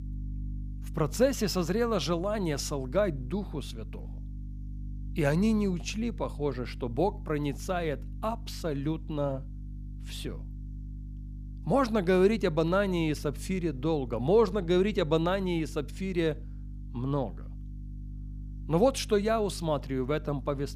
В процессе созрело желание солгать Духу Святому. И они не учли, похоже, что Бог проницает абсолютно все. Можно говорить о банане и сапфире долго, можно говорить о банане и сапфире много. Но вот что я усматриваю в этом